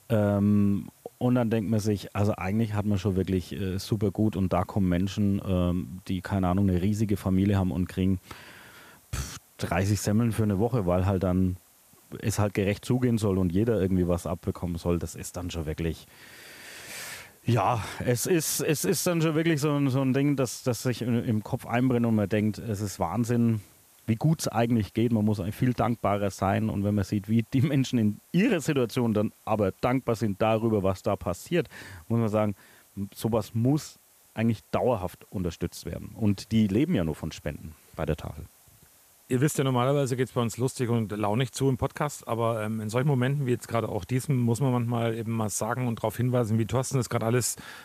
Und dann denkt man sich, also eigentlich hat man schon wirklich super gut. Und da kommen Menschen, die keine Ahnung, eine riesige Familie haben und kriegen. Pff, 30 Semmeln für eine Woche, weil halt dann es halt gerecht zugehen soll und jeder irgendwie was abbekommen soll. Das ist dann schon wirklich, ja, es ist, es ist dann schon wirklich so ein, so ein Ding, das sich dass im Kopf einbrennt und man denkt, es ist Wahnsinn, wie gut es eigentlich geht. Man muss eigentlich viel dankbarer sein. Und wenn man sieht, wie die Menschen in ihrer Situation dann aber dankbar sind darüber, was da passiert, muss man sagen, sowas muss eigentlich dauerhaft unterstützt werden. Und die leben ja nur von Spenden bei der Tafel. Ihr wisst ja, normalerweise geht es bei uns lustig und launig zu im Podcast, aber ähm, in solchen Momenten wie jetzt gerade auch diesem muss man manchmal eben mal sagen und darauf hinweisen, wie Thorsten das gerade alles